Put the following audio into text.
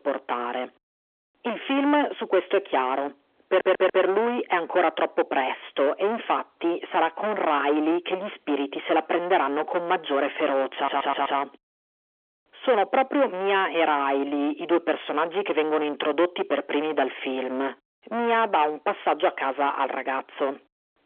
Il film su questo è chiaro, per lui è ancora troppo presto e infatti sarà con Riley che gli spiriti se la prenderanno con maggiore ferocia. Sono proprio Mia e Riley i due personaggi che vengono introdotti per primi dal film. Mia dà un passaggio a casa al ragazzo.